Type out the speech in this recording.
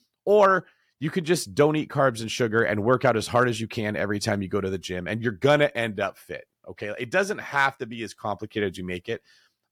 or you could just don't eat carbs and sugar and work out as hard as you can every time you go to the gym and you're gonna end up fit okay it doesn't have to be as complicated as you make it